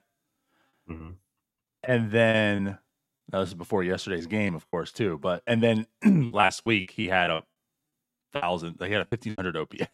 And then now this is before yesterday's game, of course, too, but and then last week he had a thousand, like he had a fifteen hundred